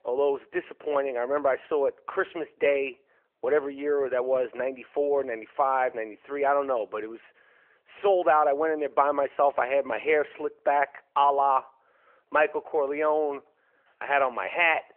although it was disappointing i remember i saw it christmas day whatever year that was 94 95 93 i don't know but it was Sold out. I went in there by myself. I had my hair slicked back a la Michael Corleone. I had on my hat.